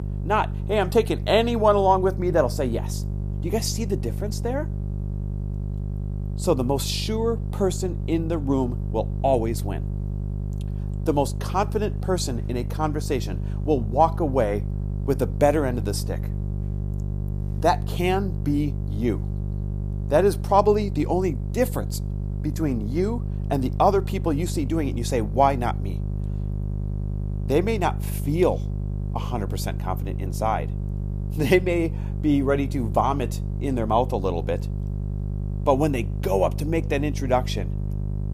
Not, hey, I'm taking anyone along with me that'll say yes. Do you guys see the difference there? So the most sure person in the room will always win. The most confident person in a conversation will walk away. With the better end of the stick. That can be you. That is probably the only difference between you and the other people you see doing it, and you say, Why not me? They may not feel 100% confident inside. They may be ready to vomit in their mouth a little bit. But when they go up to make that introduction,